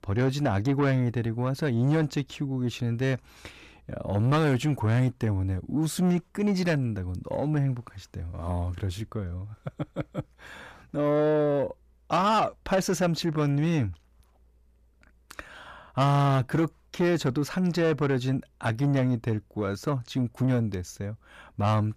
버려진 아기 고양이 데리고 와서 2년째 키우고 계시는데, 엄마가 요즘 고양이 때문에 웃음이 끊이질 않는다고 너무 행복하시대요. 어, 그러실 거예요. 어, 아, 8437번 님이, 아, 그렇게 저도 상자에 버려진 아기양이 데리고 와서 지금 9년 됐어요. 마음